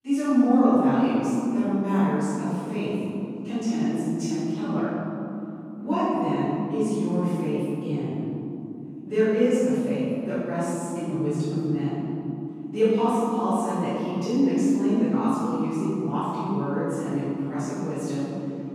These are moral values that are matters of faith, contends Tim Keller. What, then, is your faith in? There is a faith that rests in the wisdom of men. The Apostle Paul said that he didn't explain the gospel using lofty words and impressive wisdom